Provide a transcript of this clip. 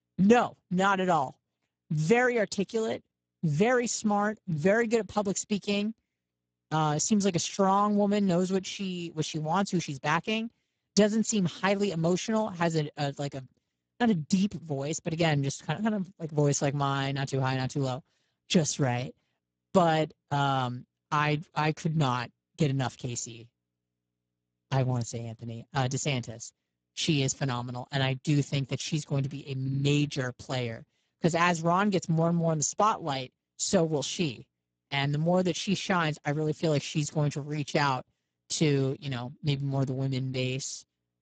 no not at all very articulate very smart very good at public speaking uh seems like a strong woman knows what she what she wants who she's backing doesn't seem highly emotional has a, a like a not a deep voice but again just kind of kind of like a voice like mine not too high not too low just right but um i i could not Get enough Casey. I want to say Anthony. Uh DeSantis. She is phenomenal. And I do think that she's going to be a major player. Because as Ron gets more and more in the spotlight, so will she. And the more that she shines, I really feel like she's going to reach out to, you know, maybe more of the women base,